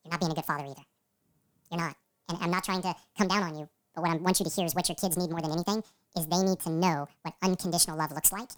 you're not being a good father either you're not and i'm not trying to come down on you but what i want you to hear is what your kids need more than anything is they need to know what unconditional love looks like,